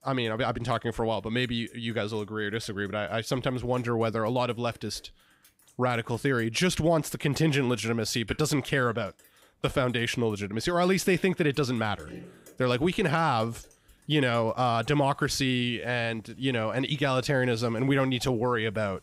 i mean i've been talking for a while but maybe you guys will agree or disagree but I, I sometimes wonder whether a lot of leftist radical theory just wants the contingent legitimacy but doesn't care about the foundational legitimacy or at least they think that it doesn't matter they're like we can have you know uh, democracy and you know and egalitarianism and we don't need to worry